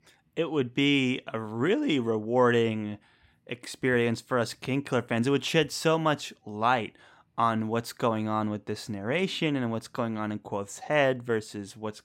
It would be a really rewarding experience for us King Killer fans. It would shed so much light on what's going on with this narration and what's going on in Quoth's head versus what's